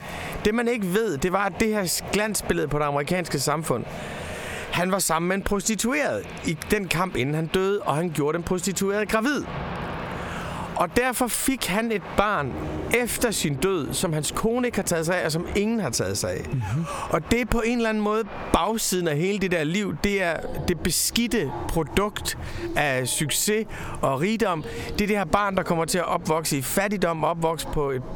Det, man ikke ved, det var, at det her glansbillede på det amerikanske samfund, han var sammen med en prostitueret i den kamp, inden han døde, og han gjorde den prostitueret gravid. Og derfor fik han et barn efter sin død, som hans kone ikke har taget sig af, og som ingen har taget sig af. Mm-hmm. Og det er på en eller anden måde... Bagsiden af hele det der liv, det er det beskidte produkt af succes og rigdom. Det er det her barn, der kommer til at opvokse i fattigdom, opvokse på et